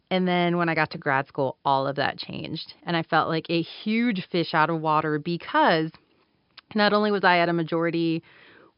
And then when I got to grad school, all of that changed. And I felt like a huge fish out of water because not only was I at a majority.